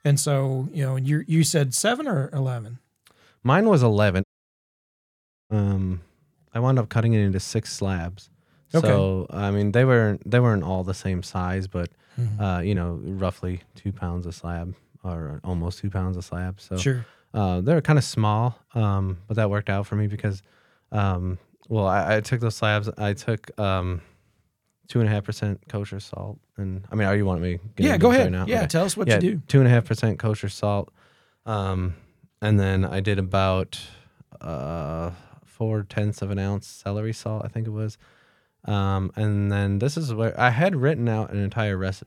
and so you know, you you said seven or eleven. Mine was 11. eleven. Um, I wound up cutting it into six slabs. Okay. So I mean, they were they weren't all the same size, but mm-hmm. uh, you know, roughly two pounds a slab or almost two pounds a slab. So sure. Uh, They're kind of small, um, but that worked out for me because, um, well, I, I took those slabs. I took um, two and a half percent kosher salt, and I mean, are you wanting me? Gonna yeah, go ahead. Right now? Yeah, okay. tell us what yeah, you do. Two and a half percent kosher salt, um, and then I did about uh, four tenths of an ounce celery salt, I think it was, um, and then this is where I had written out an entire